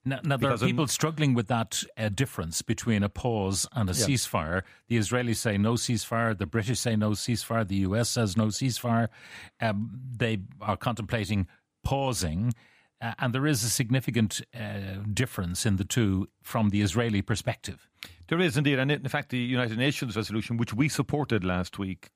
Now, now, there because are people in, struggling with that uh, difference between a pause and a yeah. ceasefire. The Israelis say no ceasefire, the British say no ceasefire, the US says no ceasefire. Um, they are contemplating pausing, uh, and there is a significant uh, difference in the two from the Israeli perspective. There is indeed. And in fact, the United Nations resolution, which we supported last week,